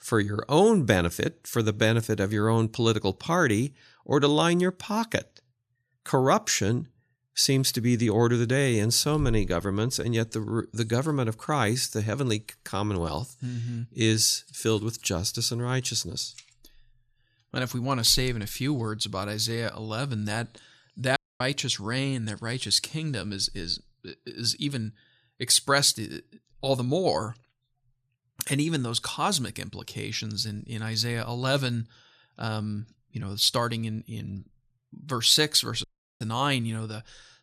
for your own benefit, for the benefit of your own political party, or to line your pocket, corruption seems to be the order of the day in so many governments. And yet, the the government of Christ, the heavenly commonwealth, mm-hmm. is filled with justice and righteousness. And if we want to save in a few words about Isaiah eleven, that that righteous reign, that righteous kingdom, is is is even. Expressed it all the more, and even those cosmic implications in in Isaiah eleven, um, you know, starting in in verse six, verses to nine, you know, the,